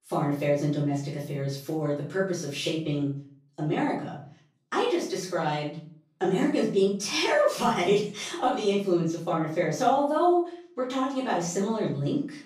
foreign affairs and domestic affairs for the purpose of shaping America. I just described Americans being terrified of the influence of foreign affairs. So although we're talking about a similar link,